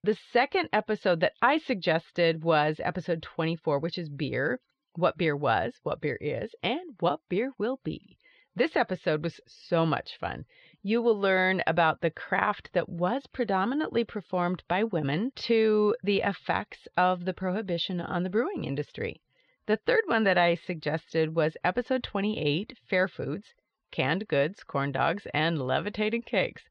The second episode that I suggested was episode 24, which is beer, what beer was, what beer is, and what beer will be. This episode was so much fun. You will learn about the craft that was predominantly performed by women to the effects of the prohibition on the brewing industry. The third one that I suggested was episode 28 Fair Foods, Canned Goods, Corn Dogs, and Levitated Cakes.